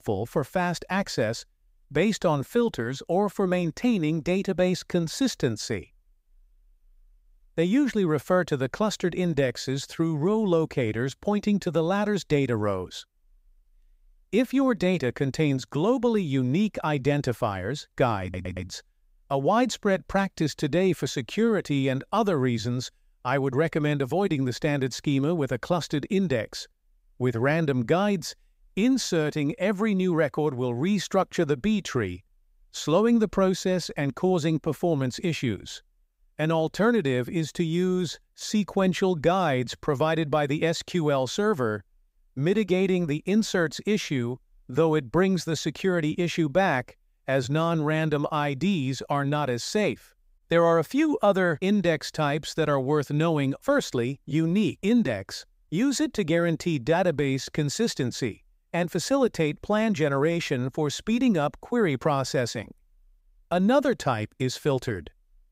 for fast access based on filters or for maintaining database consistency. They usually refer to the clustered indexes through row locators pointing to the latter's data rows. If your data contains globally unique identifiers, guides, a widespread practice today for security and other reasons, I would recommend avoiding the standard schema with a clustered index. With random guides, inserting every new record will restructure the B tree, slowing the process and causing performance issues. An alternative is to use sequential guides provided by the SQL server, mitigating the inserts issue, though it brings the security issue back, as non random IDs are not as safe. There are a few other index types that are worth knowing. Firstly, unique index use it to guarantee database consistency and facilitate plan generation for speeding up query processing another type is filtered